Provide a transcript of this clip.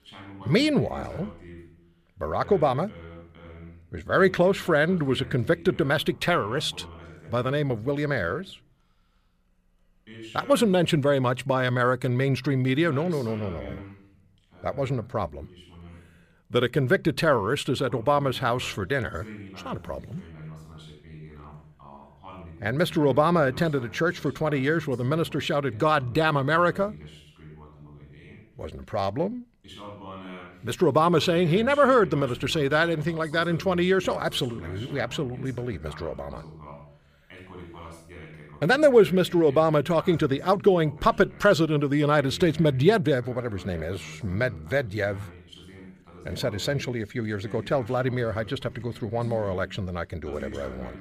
Meanwhile, barack obama, his very close friend, was a convicted domestic terrorist by the name of william ayers. that wasn't mentioned very much by american mainstream media. no, no, no, no, no. that wasn't a problem. that a convicted terrorist is at obama's house for dinner, it's not a problem. and mr. obama attended a church for 20 years where the minister shouted, god damn america. wasn't a problem. Mr. Obama saying he never heard the minister say that, anything like that, in 20 years. So, no, absolutely, we absolutely believe Mr. Obama. And then there was Mr. Obama talking to the outgoing puppet president of the United States, Medvedev, or whatever his name is, Medvedev, and said essentially a few years ago, tell Vladimir I just have to go through one more election, then I can do whatever I